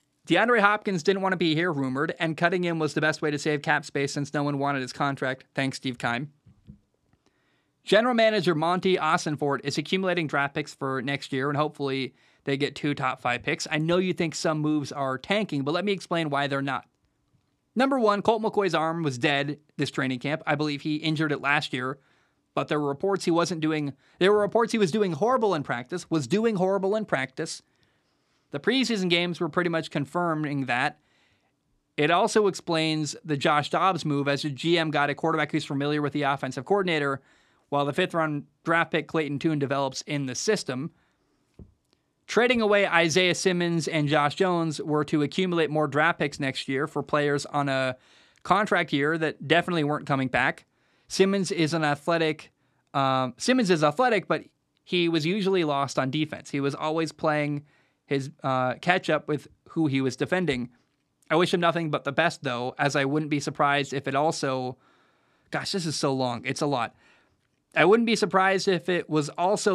DeAndre Hopkins didn't want to be here, rumored, and cutting him was the best way to save cap space since no one wanted his contract. Thanks, Steve Keim. General Manager Monty Ossenfort is accumulating draft picks for next year, and hopefully they get two top five picks. I know you think some moves are tanking, but let me explain why they're not. Number one, Colt McCoy's arm was dead this training camp. I believe he injured it last year, but there were reports he wasn't doing. There were reports he was doing horrible in practice. Was doing horrible in practice the preseason games were pretty much confirming that it also explains the josh dobbs move as a gm got a quarterback who's familiar with the offensive coordinator while the fifth-round draft pick clayton toon develops in the system trading away isaiah simmons and josh jones were to accumulate more draft picks next year for players on a contract year that definitely weren't coming back simmons is an athletic uh, simmons is athletic but he was usually lost on defense he was always playing his uh, catch up with who he was defending. I wish him nothing but the best, though, as I wouldn't be surprised if it also. Gosh, this is so long. It's a lot. I wouldn't be surprised if it was also